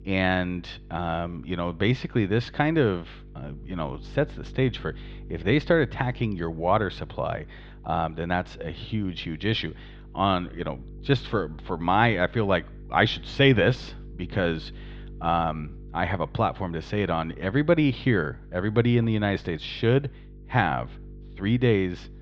and um, you know basically this kind of uh, you know sets the stage for if they start attacking your water supply um, then that's a huge huge issue on you know just for for my i feel like i should say this because um, i have a platform to say it on everybody here everybody in the united states should have three days